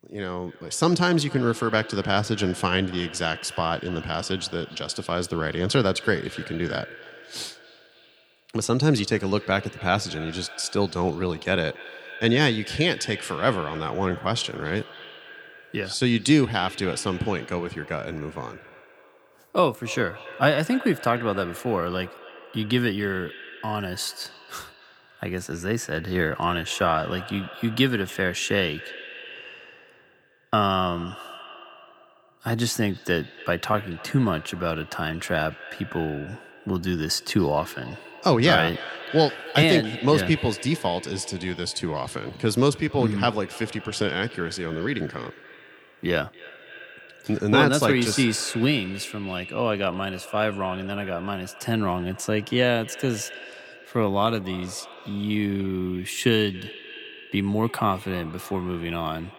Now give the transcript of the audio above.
You know, sometimes you can refer back to the passage and find the exact spot in the passage that justifies the right answer. That's great. If you can do that, but sometimes you take a look back at the passage and you just still don't really get it. And yeah, you can't take forever on that one question, right? Yeah. So you do have to, at some point, go with your gut and move on oh for sure I, I think we've talked about that before like you give it your honest i guess as they said here honest shot like you, you give it a fair shake um i just think that by talking too much about a time trap people will do this too often oh yeah right? well i and, think most yeah. people's default is to do this too often because most people mm-hmm. have like 50% accuracy on the reading comp yeah and, well, that's and that's like where you just, see swings from, like, oh, I got minus five wrong, and then I got minus ten wrong. It's like, yeah, it's because for a lot of these, you should be more confident before moving on,